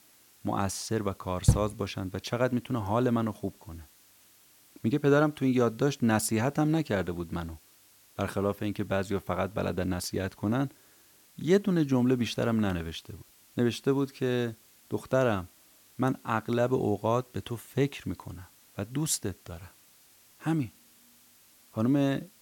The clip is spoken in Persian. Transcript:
مؤثر و کارساز باشن و چقدر میتونه حال منو خوب کنه میگه پدرم تو این یادداشت نصیحتم نکرده بود منو برخلاف اینکه بعضیها فقط بلدن نصیحت کنن یه دونه جمله بیشترم ننوشته بود نوشته بود که دخترم من اغلب اوقات به تو فکر میکنم و دوستت دارم همین خانم